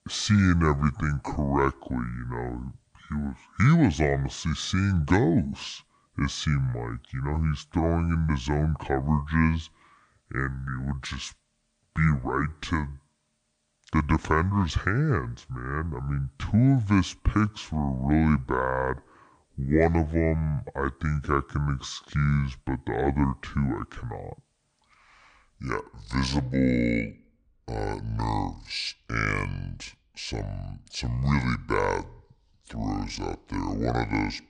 seeing everything correctly, you know. He was he was honestly seeing ghosts it seemed like. You know, he's throwing into his coverages and it would just be right to the defender's hands man i mean two of his picks were really bad one of them i think i can excuse but the other two i cannot yeah visible uh, nerves and some some really bad throws out there one of those